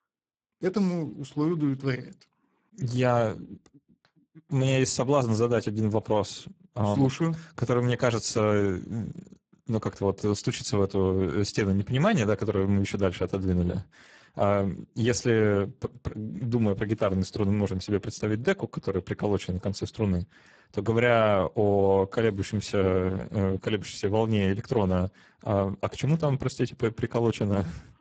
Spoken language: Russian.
этому условию удовлетворяет. Я... У меня есть соблазн задать один вопрос, Слушаю. который, мне кажется, ну как-то вот стучится в эту стену непонимания, да, которую мы еще дальше отодвинули. Если, думаю про гитарные струны, мы можем себе представить деку, которая приколочена к концу струны, то говоря о колеблющейся волне электрона, а к чему там, простите, приколочено?